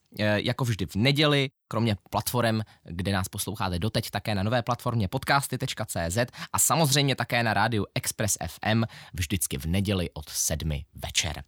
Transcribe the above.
jako vždy v neděli, kromě platform, kde nás posloucháte doteď, také na nové platformě podcasty.cz a samozřejmě také na rádiu Express FM vždycky v neděli od sedmi večer.